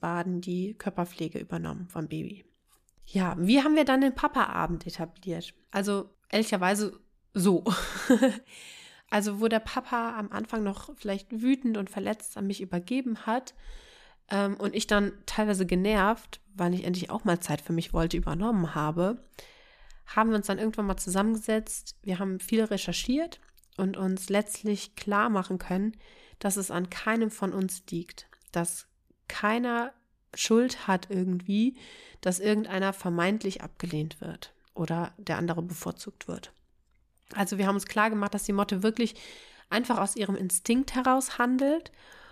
Baden, die Körperpflege übernommen vom Baby. Ja, wie haben wir dann den Papa-Abend etabliert? Also, ehrlicherweise so. Also, wo der Papa am Anfang noch vielleicht wütend und verletzt an mich übergeben hat und ich dann teilweise genervt, weil ich endlich auch mal Zeit für mich wollte übernommen habe, haben wir uns dann irgendwann mal zusammengesetzt. Wir haben viel recherchiert und uns letztlich klar machen können, dass es an keinem von uns liegt, dass keiner Schuld hat irgendwie, dass irgendeiner vermeintlich abgelehnt wird oder der andere bevorzugt wird. Also wir haben uns klar gemacht, dass die Motte wirklich einfach aus ihrem Instinkt heraus handelt